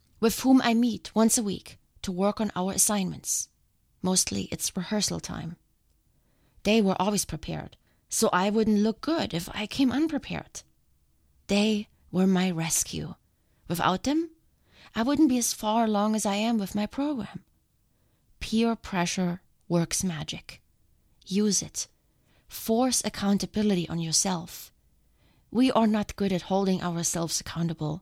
with whom I meet once a week to work on our assignments. Mostly it's rehearsal time. They were always prepared, so I wouldn't look good if I came unprepared. They were my rescue. Without them, I wouldn't be as far along as I am with my program. Peer pressure works magic. Use it. Force accountability on yourself. We are not good at holding ourselves accountable.